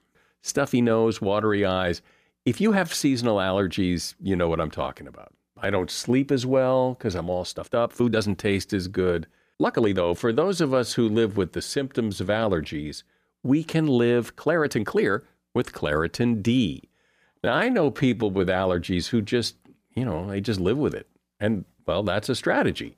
Stuffy nose, watery eyes. If you have seasonal allergies, you know what I'm talking about. I don't sleep as well because I'm all stuffed up. Food doesn't taste as good. Luckily, though, for those of us who live with the symptoms of allergies, we can live Claritin clear with Claritin D. Now, I know people with allergies who just you know, I just live with it, and well, that's a strategy.